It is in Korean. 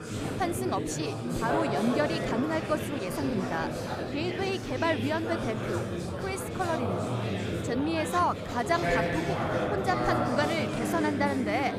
환승 없이 바로 연결이 가능할 것으로 예상됩니다. 게이트웨이 개발위원회 대표 크리스 컬러리는 전미에서 가장 바쁘고 혼잡한 구간을 개선한다는데